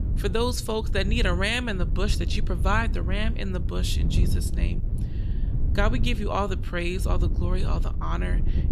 for those folks that need a ram in the bush that you provide the ram in the bush in Jesus' name. God, we give you all the praise, all the glory, all the honor.